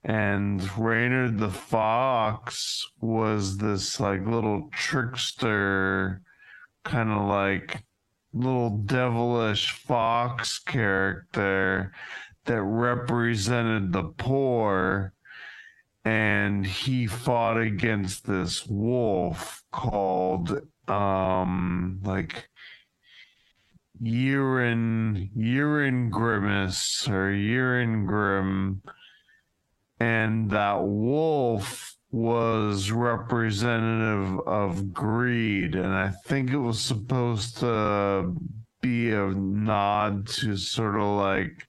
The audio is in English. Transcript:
and reynard the fox was this like little trickster kind of like little devilish fox character that represented the poor and he fought against this wolf called um like urine urine grimace or urine grim and that wolf was representative of greed and i think it was supposed to be a nod to sort of like